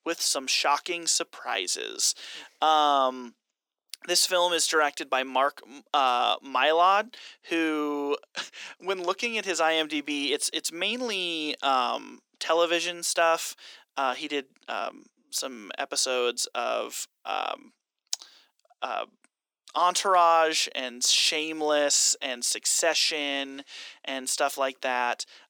with some shocking surprises. Mm-hmm. Um this film is directed by Mark uh, Mylod, who, when looking at his IMDb, it's it's mainly um, television stuff. Uh, he did um, some episodes of um, uh, Entourage and Shameless and Succession and stuff like that.